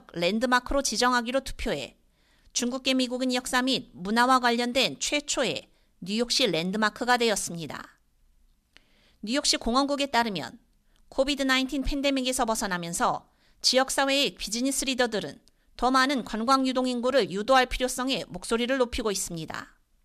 랜드마크로 지정하기로 투표해 중국계 미국인 역사 및 문화와 관련된 최초의 뉴욕시 랜드마크가 되었습니다. 뉴욕시 공원국에 따르면 코 o v i d 1 9 팬데믹에서 벗어나면서 지역사회의 비즈니스 리더들은 더 많은 관광유동 인구를 유도할 필요성에 목소리를 높이고 있습니다.